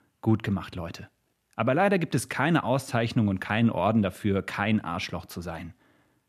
Gut gemacht, Leute. Aber leider gibt es keine Auszeichnung und keinen Orden dafür, kein Arschloch zu sein.